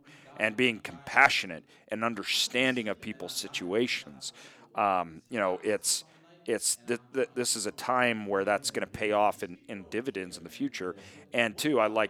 and being compassionate and understanding of people's situations um, you know it's it's th- th- this is a time where that's going to pay off in, in dividends in the future and two I